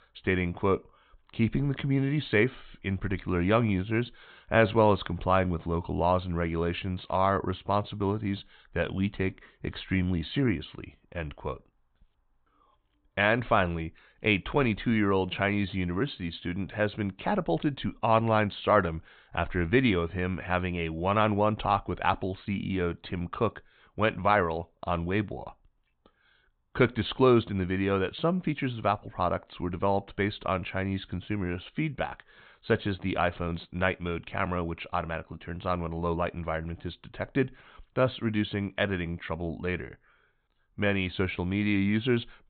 stating, quote, Keeping the community safe, in particular young users, as well as complying with local laws and regulations, are responsibilities that we take extremely seriously. End quote. And finally, a 22 year old Chinese university student has been catapulted to online stardom after a video of him having a one on one talk with Apple CEO Tim Cook. Went viral on Weibo. Cook disclosed in the video that some features of Apple products were developed based on Chinese consumers' feedback, such as the iPhone's night mode camera, which automatically turns on when a low light environment is detected, thus reducing editing trouble later. Many social media users